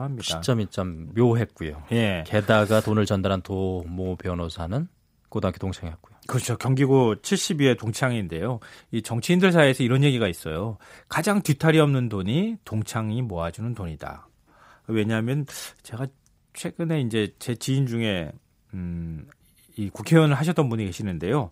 합니다. 시점이 좀 묘했고요. 예. 게다가 돈을 전달한 도모 변호사는 고등학교 동창이었고요. 그렇죠. 경기고 70위의 동창인데요. 이 정치인들 사이에서 이런 얘기가 있어요. 가장 뒤탈이 없는 돈이 동창이 모아주는 돈이다. 왜냐하면 제가 최근에 이제 제 지인 중에, 음, 이 국회의원을 하셨던 분이 계시는데요.